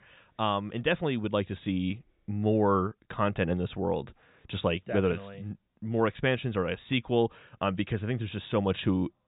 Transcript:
Um, and definitely would like to see more content in this world, just like definitely. whether it's. More expansions or a sequel, um, because I think there's just so much to